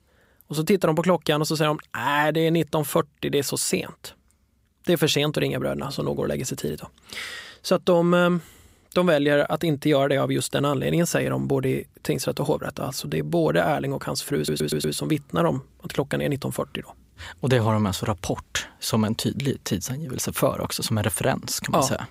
Och så tittar de på klockan och så säger de, nej det är 19.40, det är så sent. Det är för sent att ringa bröderna, så någon går lägger sig tidigt. Då. Så att de, de väljer att inte göra det av just den anledningen, säger de, både i tingsrätt och hovrätt. Alltså det är både Erling och hans fru som vittnar om att klockan är 19.40. då. Och det har de alltså Rapport som en tydlig tidsangivelse för, också, som en referens. kan man ja, säga.